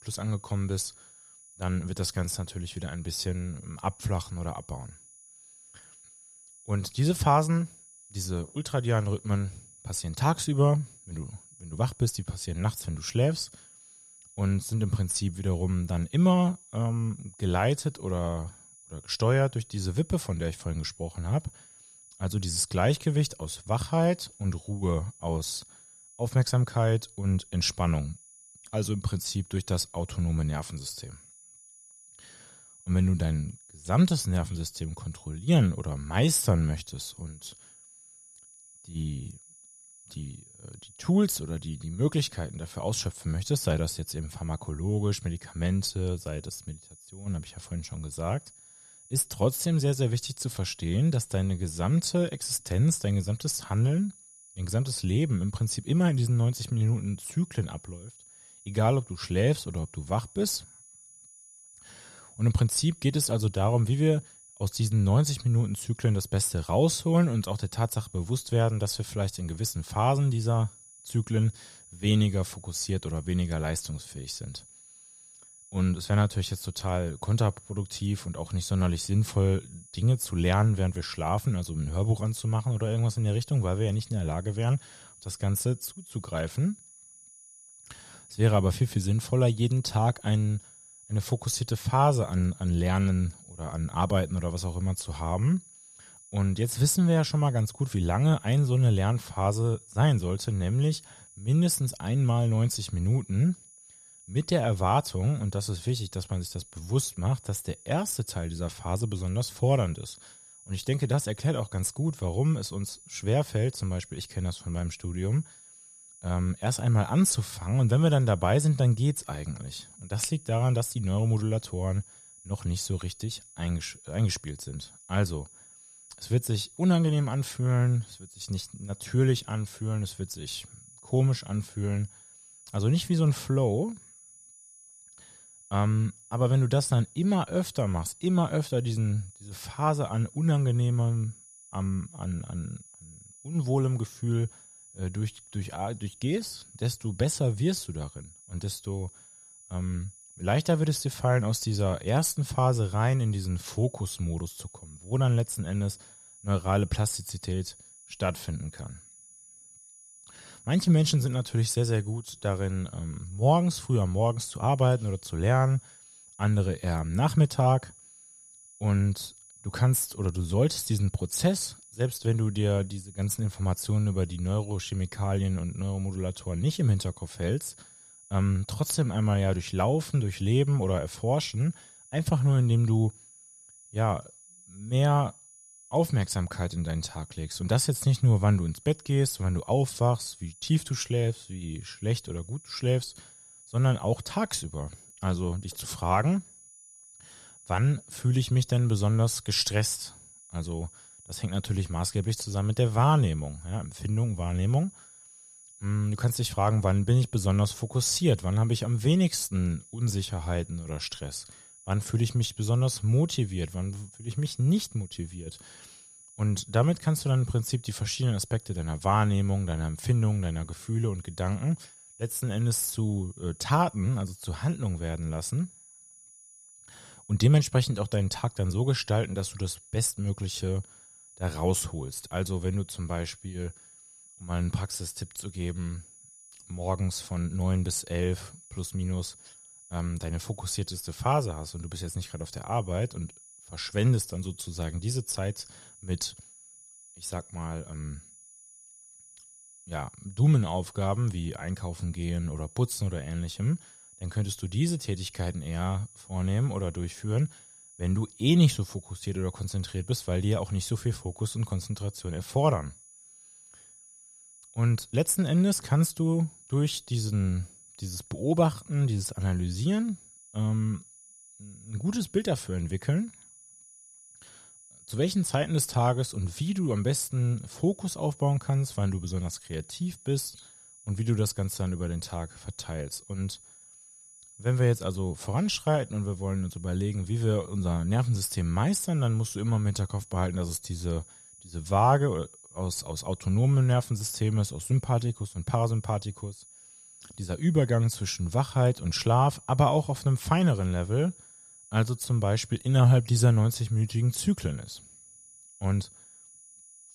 angekommen bist, dann wird das Ganze natürlich wieder ein bisschen abflachen oder abbauen. Und diese Phasen, diese ultradialen Rhythmen, passieren tagsüber, wenn du wenn du wach bist, die passieren nachts, wenn du schläfst und sind im Prinzip wiederum dann immer ähm, geleitet oder oder gesteuert durch diese Wippe, von der ich vorhin gesprochen habe, also dieses Gleichgewicht aus Wachheit und Ruhe, aus Aufmerksamkeit und Entspannung, also im Prinzip durch das autonome Nervensystem. Und wenn du dein gesamtes Nervensystem kontrollieren oder meistern möchtest und die die, die Tools oder die, die Möglichkeiten dafür ausschöpfen möchtest, sei das jetzt eben pharmakologisch, Medikamente, sei das Meditation, habe ich ja vorhin schon gesagt, ist trotzdem sehr, sehr wichtig zu verstehen, dass deine gesamte Existenz, dein gesamtes Handeln, dein gesamtes Leben im Prinzip immer in diesen 90-Minuten-Zyklen abläuft, egal ob du schläfst oder ob du wach bist. Und im Prinzip geht es also darum, wie wir aus diesen 90 Minuten Zyklen das Beste rausholen und auch der Tatsache bewusst werden, dass wir vielleicht in gewissen Phasen dieser Zyklen weniger fokussiert oder weniger leistungsfähig sind. Und es wäre natürlich jetzt total kontraproduktiv und auch nicht sonderlich sinnvoll Dinge zu lernen, während wir schlafen, also ein Hörbuch anzumachen oder irgendwas in der Richtung, weil wir ja nicht in der Lage wären, das ganze zuzugreifen. Es wäre aber viel viel sinnvoller jeden Tag einen eine fokussierte Phase an, an Lernen oder an Arbeiten oder was auch immer zu haben. Und jetzt wissen wir ja schon mal ganz gut, wie lange ein so eine Lernphase sein sollte, nämlich mindestens einmal 90 Minuten mit der Erwartung, und das ist wichtig, dass man sich das bewusst macht, dass der erste Teil dieser Phase besonders fordernd ist. Und ich denke, das erklärt auch ganz gut, warum es uns schwerfällt, zum Beispiel, ich kenne das von meinem Studium, ähm, erst einmal anzufangen und wenn wir dann dabei sind dann geht's eigentlich und das liegt daran dass die Neuromodulatoren noch nicht so richtig eingesch- eingespielt sind also es wird sich unangenehm anfühlen es wird sich nicht natürlich anfühlen es wird sich komisch anfühlen also nicht wie so ein Flow ähm, aber wenn du das dann immer öfter machst immer öfter diesen, diese Phase an unangenehmem am, an, an, an unwohlem Gefühl durchgehst durch, durch desto besser wirst du darin und desto ähm, leichter wird es dir fallen aus dieser ersten phase rein in diesen fokusmodus zu kommen wo dann letzten endes neurale plastizität stattfinden kann manche menschen sind natürlich sehr sehr gut darin ähm, morgens früh morgens zu arbeiten oder zu lernen andere eher am nachmittag und Du kannst oder du solltest diesen Prozess, selbst wenn du dir diese ganzen Informationen über die Neurochemikalien und Neuromodulatoren nicht im Hinterkopf hältst, ähm, trotzdem einmal ja durchlaufen, durchleben oder erforschen. Einfach nur, indem du, ja, mehr Aufmerksamkeit in deinen Tag legst. Und das jetzt nicht nur, wann du ins Bett gehst, wann du aufwachst, wie tief du schläfst, wie schlecht oder gut du schläfst, sondern auch tagsüber. Also, dich zu fragen. Wann fühle ich mich denn besonders gestresst? Also, das hängt natürlich maßgeblich zusammen mit der Wahrnehmung. Ja? Empfindung, Wahrnehmung. Du kannst dich fragen, wann bin ich besonders fokussiert? Wann habe ich am wenigsten Unsicherheiten oder Stress? Wann fühle ich mich besonders motiviert? Wann fühle ich mich nicht motiviert? Und damit kannst du dann im Prinzip die verschiedenen Aspekte deiner Wahrnehmung, deiner Empfindung, deiner Gefühle und Gedanken letzten Endes zu äh, Taten, also zu Handlung werden lassen und dementsprechend auch deinen Tag dann so gestalten, dass du das bestmögliche da rausholst. Also wenn du zum Beispiel, um mal einen Praxistipp zu geben, morgens von neun bis elf plus minus ähm, deine fokussierteste Phase hast und du bist jetzt nicht gerade auf der Arbeit und verschwendest dann sozusagen diese Zeit mit, ich sag mal, ähm, ja dummen Aufgaben wie einkaufen gehen oder putzen oder Ähnlichem. Dann könntest du diese Tätigkeiten eher vornehmen oder durchführen, wenn du eh nicht so fokussiert oder konzentriert bist, weil die ja auch nicht so viel Fokus und Konzentration erfordern. Und letzten Endes kannst du durch diesen, dieses Beobachten, dieses Analysieren, ähm, ein gutes Bild dafür entwickeln, zu welchen Zeiten des Tages und wie du am besten Fokus aufbauen kannst, wann du besonders kreativ bist und wie du das Ganze dann über den Tag verteilst. Und wenn wir jetzt also voranschreiten und wir wollen uns überlegen, wie wir unser Nervensystem meistern, dann musst du immer im Kopf behalten, dass es diese Waage diese aus, aus autonomen Nervensystemen ist, aus Sympathikus und Parasympathikus, dieser Übergang zwischen Wachheit und Schlaf, aber auch auf einem feineren Level, also zum Beispiel innerhalb dieser 90-mütigen Zyklen ist. Und